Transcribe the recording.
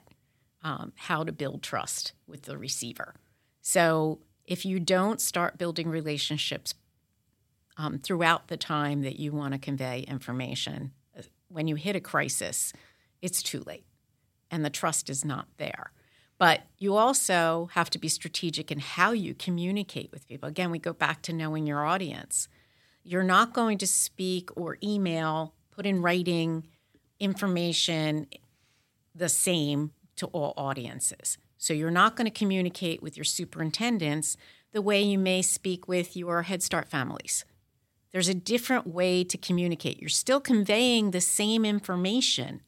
um, how to build trust with the receiver. So. If you don't start building relationships um, throughout the time that you want to convey information, when you hit a crisis, it's too late and the trust is not there. But you also have to be strategic in how you communicate with people. Again, we go back to knowing your audience. You're not going to speak or email, put in writing information the same to all audiences. So, you're not going to communicate with your superintendents the way you may speak with your Head Start families. There's a different way to communicate. You're still conveying the same information,